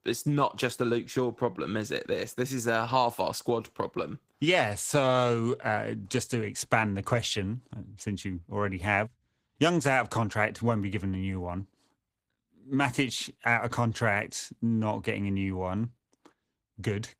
it's not just a Luke Shaw problem, is it? This this is a half our squad problem. Yeah, So, uh, just to expand the question, uh, since you already have Young's out of contract, won't be given a new one. Matic out of contract, not getting a new one. Good,